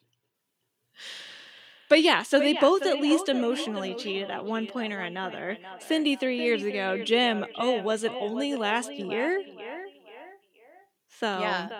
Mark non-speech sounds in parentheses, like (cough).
(laughs) but yeah, so they both at least emotionally cheated at one point or another. Cindy three years ago, Jim. Oh, was it only last year? So yeah,